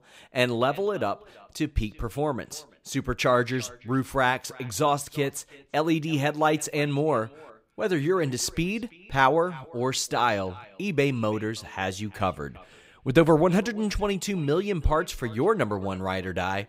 and level it up to peak performance. Superchargers, roof racks, exhaust kits, LED headlights, and more. Whether you're into speed, power, or style, eBay Motors has you covered. With over 122 million parts for your number one ride or die,